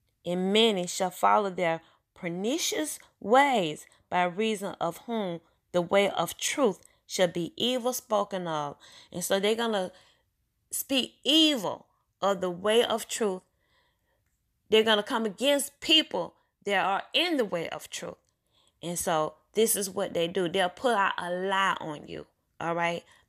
and many shall follow their pernicious ways by reason of whom the way of truth shall be evil spoken of and so they're gonna speak evil of the way of truth, they're gonna come against people that are in the way of truth. And so this is what they do they'll put out a lie on you, all right?